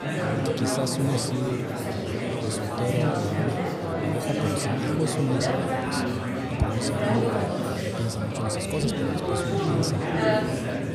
Porque quizás uno así de soltero o, en una, o de pareja, pero sin hijos, uno dice, bah, pues improvisa uno y, y no piensa mucho en esas cosas, pero después uno piensa,